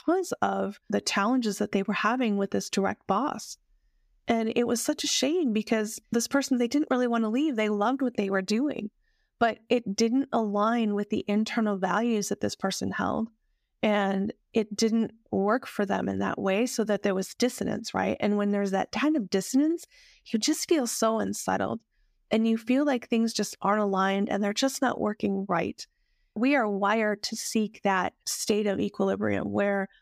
of the challenges that they were having with this direct boss. And it was such a shame because this person, they didn't really want to leave. They loved what they were doing, but it didn't align with the internal values that this person held. And it didn't work for them in that way, so that there was dissonance, right? And when there's that kind of dissonance, you just feel so unsettled. And you feel like things just aren't aligned and they're just not working right. We are wired to seek that state of equilibrium where